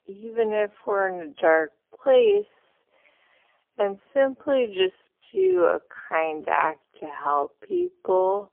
even if we're in a dark place, and simply just do a kind act to help people,